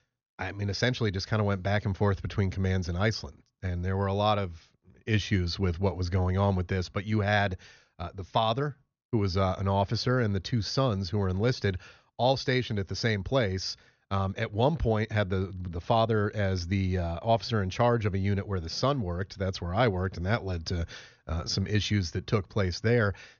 I mean, essentially just kind of went back and forth between commands in Iceland. And there were a lot of issues with what was going on with this. But you had uh, the father, who was uh, an officer and the two sons who were enlisted, all stationed at the same place. Um, at one point, had the the father as the uh, officer in charge of a unit where the son worked. That's where I worked, and that led to uh, some issues that took place there.